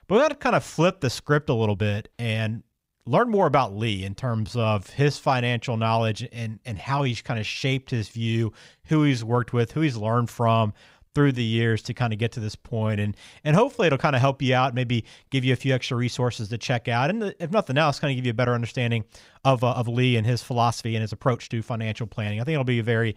But we have got to kind of flip the script a little bit and. Learn more about Lee in terms of his financial knowledge and, and how he's kind of shaped his view, who he's worked with, who he's learned from. Through the years to kind of get to this point, and and hopefully it'll kind of help you out. Maybe give you a few extra resources to check out, and if nothing else, kind of give you a better understanding of uh, of Lee and his philosophy and his approach to financial planning. I think it'll be very